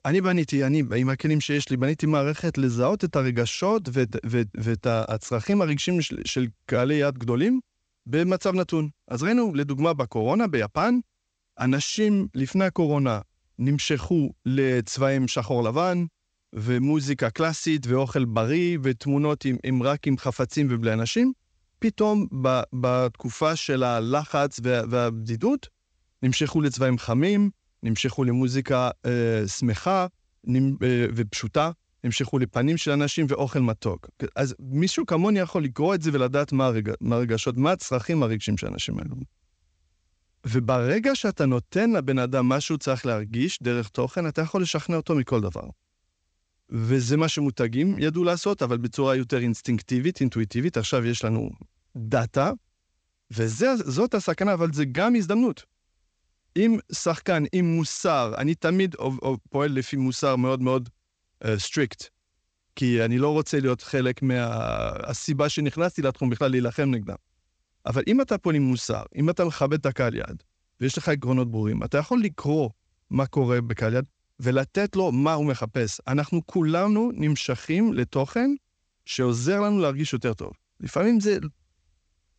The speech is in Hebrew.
אני בניתי, אני, עם הכלים שיש לי, בניתי מערכת לזהות את הרגשות ואת, ו, ואת הצרכים הרגשים של, של קהלי יד גדולים במצב נתון. אז ראינו, לדוגמה, בקורונה ביפן, אנשים לפני הקורונה נמשכו לצבעים שחור לבן, ומוזיקה קלאסית, ואוכל בריא, ותמונות עם, עם רק עם חפצים ובלי אנשים, פתאום ב, בתקופה של הלחץ וה, והבדידות, נמשכו לצבעים חמים, נמשכו למוזיקה אה, שמחה נ, אה, ופשוטה, נמשכו לפנים של אנשים ואוכל מתוק. אז מישהו כמוני יכול לקרוא את זה ולדעת מה הרגשות, מה הצרכים הרגשים של האנשים האלו. וברגע שאתה נותן לבן אדם מה שהוא צריך להרגיש דרך תוכן, אתה יכול לשכנע אותו מכל דבר. וזה מה שמותגים ידעו לעשות, אבל בצורה יותר אינסטינקטיבית, אינטואיטיבית. עכשיו יש לנו דאטה, וזאת הסכנה, אבל זה גם הזדמנות. עם שחקן, עם מוסר, אני תמיד פועל לפי מוסר מאוד מאוד סטריקט, uh, כי אני לא רוצה להיות חלק מהסיבה מה... שנכנסתי לתחום בכלל, להילחם נגדם. אבל אם אתה פועל עם מוסר, אם אתה מכבד את הקהל יד, ויש לך עקרונות ברורים, אתה יכול לקרוא מה קורה בקהל יד ולתת לו מה הוא מחפש. אנחנו כולנו נמשכים לתוכן שעוזר לנו להרגיש יותר טוב. לפעמים זה